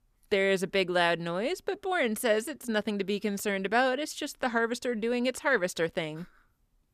There is a big loud noise, but Boren says it's nothing to be concerned about, it's just the harvester doing its harvester thing.